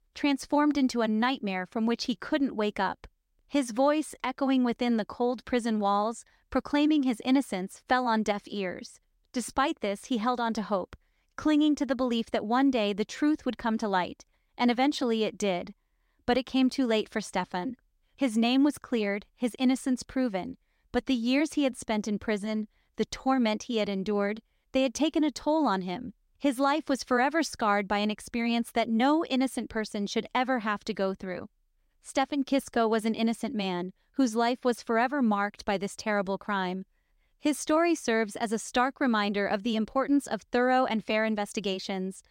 transformed into a nightmare from which he couldn't wake up. His voice, echoing within the cold prison walls, proclaiming his innocence, fell on deaf ears. Despite this, he held on to hope. Clinging to the belief that one day the truth would come to light, and eventually it did. But it came too late for Stefan. His name was cleared, his innocence proven, but the years he had spent in prison, the torment he had endured, they had taken a toll on him. His life was forever scarred by an experience that no innocent person should ever have to go through. Stefan Kisko was an innocent man, whose life was forever marked by this terrible crime. His story serves as a stark reminder of the importance of thorough and fair investigations,